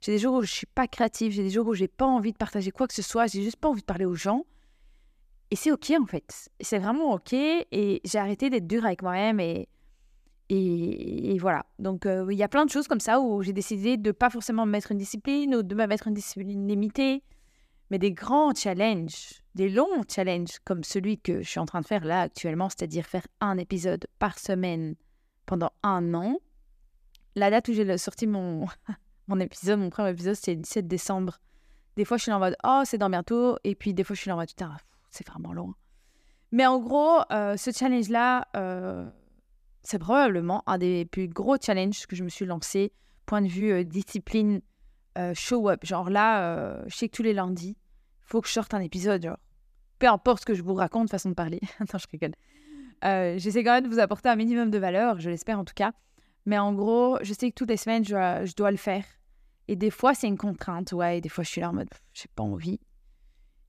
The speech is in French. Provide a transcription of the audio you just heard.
j'ai des jours où je suis pas créative, j'ai des jours où j'ai pas envie de partager quoi que ce soit, j'ai juste pas envie de parler aux gens. Et c'est OK en fait, c'est vraiment OK et j'ai arrêté d'être dure avec moi-même et, et, et voilà. Donc il euh, y a plein de choses comme ça où j'ai décidé de ne pas forcément mettre une discipline ou de me mettre une discipline limitée, mais des grands challenges, des longs challenges comme celui que je suis en train de faire là actuellement, c'est-à-dire faire un épisode par semaine pendant un an. La date où j'ai sorti mon, mon épisode, mon premier épisode, c'était le 17 décembre. Des fois je suis dans le mode « Oh, c'est dans bientôt » et puis des fois je suis dans le mode « l'heure c'est vraiment long mais en gros euh, ce challenge là euh, c'est probablement un des plus gros challenges que je me suis lancé point de vue euh, discipline euh, show up genre là euh, je sais que tous les lundis faut que je sorte un épisode genre, peu importe ce que je vous raconte façon de parler attends je rigole euh, j'essaie quand même de vous apporter un minimum de valeur je l'espère en tout cas mais en gros je sais que toutes les semaines je, euh, je dois le faire et des fois c'est une contrainte ouais et des fois je suis là en mode j'ai pas envie